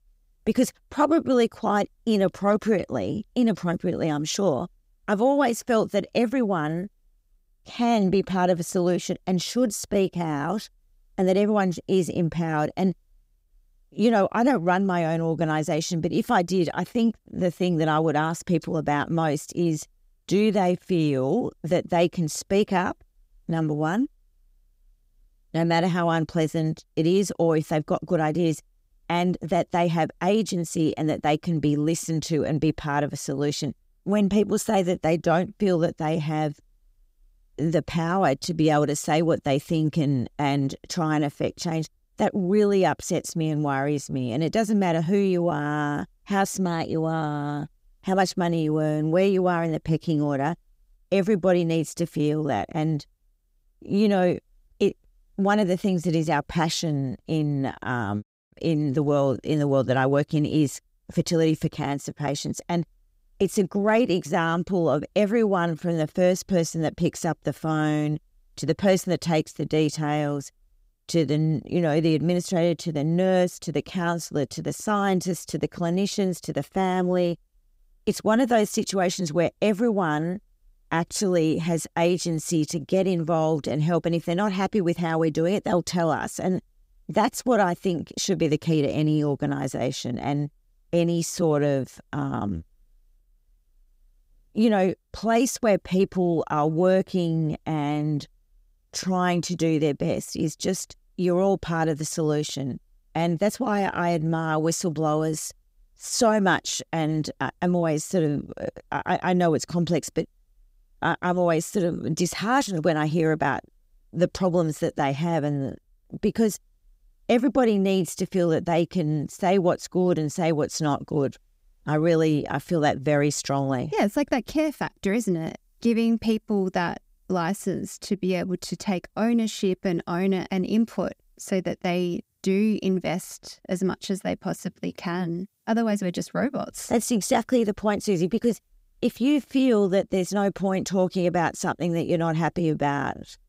because probably quite inappropriately, inappropriately I'm sure. I've always felt that everyone can be part of a solution and should speak out and that everyone is empowered. And you know, I don't run my own organization, but if I did, I think the thing that I would ask people about most is do they feel that they can speak up? Number 1. No matter how unpleasant it is, or if they've got good ideas, and that they have agency and that they can be listened to and be part of a solution. When people say that they don't feel that they have the power to be able to say what they think and, and try and affect change, that really upsets me and worries me. And it doesn't matter who you are, how smart you are, how much money you earn, where you are in the pecking order, everybody needs to feel that. And, you know, one of the things that is our passion in, um, in the world in the world that I work in is fertility for cancer patients. And it's a great example of everyone from the first person that picks up the phone, to the person that takes the details, to the you know the administrator, to the nurse, to the counselor, to the scientist, to the clinicians, to the family. It's one of those situations where everyone, Actually, has agency to get involved and help. And if they're not happy with how we're doing it, they'll tell us. And that's what I think should be the key to any organisation and any sort of, um, you know, place where people are working and trying to do their best is just you're all part of the solution. And that's why I admire whistleblowers so much. And I'm always sort of, I, I know it's complex, but I'm always sort of disheartened when I hear about the problems that they have, and because everybody needs to feel that they can say what's good and say what's not good. I really I feel that very strongly. Yeah, it's like that care factor, isn't it? Giving people that license to be able to take ownership and owner and input, so that they do invest as much as they possibly can. Otherwise, we're just robots. That's exactly the point, Susie, because. If you feel that there's no point talking about something that you're not happy about,